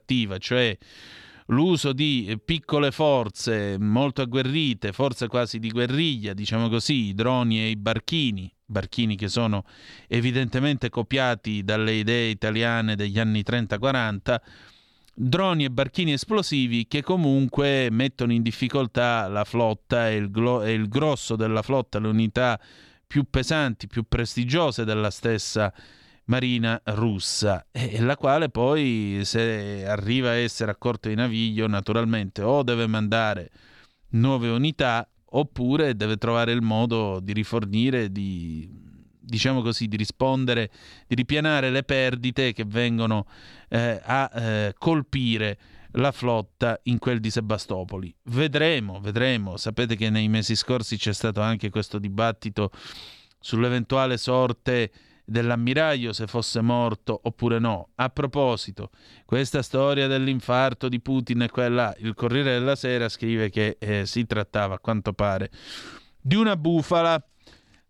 cioè l'uso di piccole forze molto agguerrite, forze quasi di guerriglia, diciamo così: i droni e i barchini, barchini che sono evidentemente copiati dalle idee italiane degli anni 30-40 droni e barchini esplosivi che comunque mettono in difficoltà la flotta e il, glo- e il grosso della flotta, le unità più pesanti, più prestigiose della stessa marina russa e la quale poi se arriva a essere a corto di naviglio, naturalmente o deve mandare nuove unità oppure deve trovare il modo di rifornire di diciamo così di rispondere di ripianare le perdite che vengono eh, a eh, colpire la flotta in quel di Sebastopoli vedremo vedremo sapete che nei mesi scorsi c'è stato anche questo dibattito sull'eventuale sorte dell'ammiraglio se fosse morto oppure no a proposito questa storia dell'infarto di Putin e quella il Corriere della Sera scrive che eh, si trattava a quanto pare di una bufala